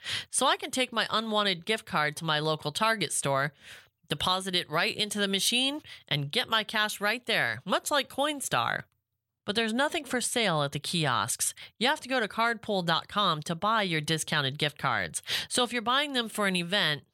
So I can take my unwanted gift card to my local Target store, deposit it right into the machine, and get my cash right there, much like Coinstar. But there's nothing for sale at the kiosks. You have to go to cardpool.com to buy your discounted gift cards. So if you're buying them for an event,